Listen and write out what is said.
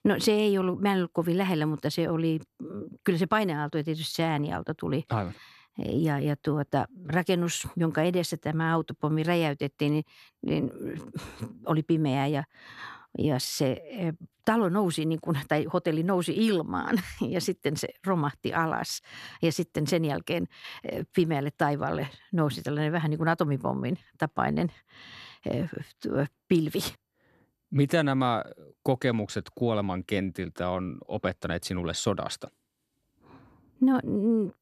No se ei ollut, mä en ollut kovin lähellä, mutta se oli, kyllä se paineaalto ja tietysti se äänialto tuli. Aivan. Ja, ja, tuota, rakennus, jonka edessä tämä autopommi räjäytettiin, niin, niin oli pimeää ja ja se talo nousi, niin tai hotelli nousi ilmaan ja sitten se romahti alas. Ja sitten sen jälkeen pimeälle taivaalle nousi tällainen vähän niin kuin atomipommin tapainen pilvi. Mitä nämä kokemukset kuoleman kentiltä on opettaneet sinulle sodasta? No